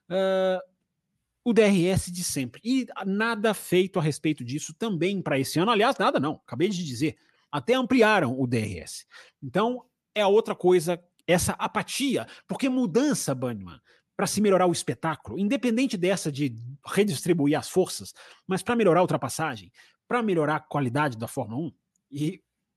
uh, o DRS de sempre. E nada feito a respeito disso também para esse ano. Aliás, nada não, acabei de dizer, até ampliaram o DRS. Então, é outra coisa. Essa apatia, porque mudança, Banima, para se melhorar o espetáculo, independente dessa de redistribuir as forças, mas para melhorar a ultrapassagem, para melhorar a qualidade da Fórmula 1, e